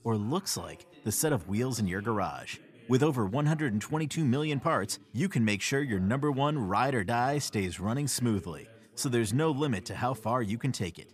or looks like the set of wheels in your garage. With over 122 million parts, you can make sure your number one ride or die stays running smoothly. So there's no limit to how far you can take it.